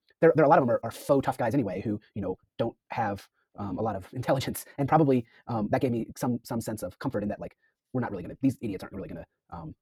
there, there. Are a lot of them are are faux tough guys anyway. Who you know don't have um, a lot of intelligence. And probably um, that gave me some some sense of comfort in that, like we're not really going to. These idiots aren't really going to. Um,